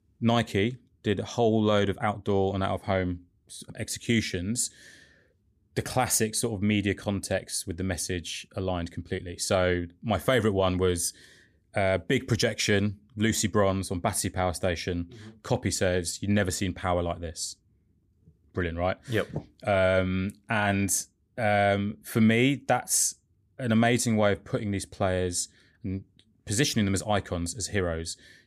Nike did a whole load of outdoor and out of home executions. The classic sort of media context with the message aligned completely. So my favorite one was. Uh, big projection, Lucy Bronze on Battery Power Station, copy says, you've never seen power like this. Brilliant, right? Yep. Um and um for me that's an amazing way of putting these players and positioning them as icons, as heroes.